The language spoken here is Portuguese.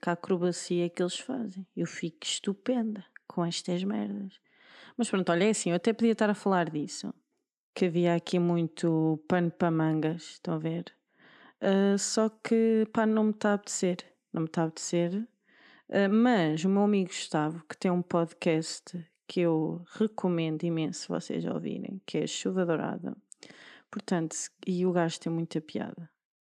acrobacia que eles fazem. Eu fico estupenda com estas merdas. Mas pronto, olha é assim, eu até podia estar a falar disso que havia aqui muito pano para mangas, estão a ver. Uh, só que pá, não me tá a obedecer. não me está a apetecer. Uh, mas o meu amigo Gustavo Que tem um podcast Que eu recomendo imenso vocês ouvirem, que é Chuva Dourada Portanto, se, e o gajo tem Muita piada uh,